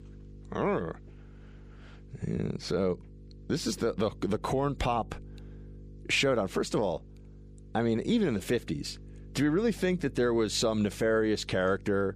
Oh. Yeah, so. This is the, the the corn pop showdown. First of all, I mean, even in the fifties, do we really think that there was some nefarious character